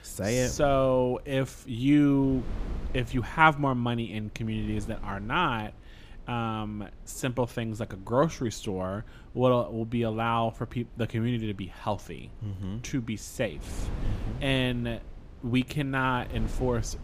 Say it. So if you if you have more money in communities that are not. Um simple things like a grocery store will will be allow for people the community to be healthy mm-hmm. to be safe mm-hmm. and we cannot enforce